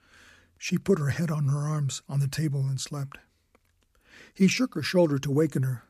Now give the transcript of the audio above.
She put her head on her arms on the table and slept. He shook her shoulder to waken her.